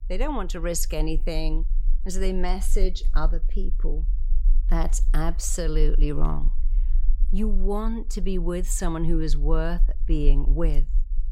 They don't want to risk anything. And so they message other people. That's absolutely wrong. You want to be with someone who is worth being with.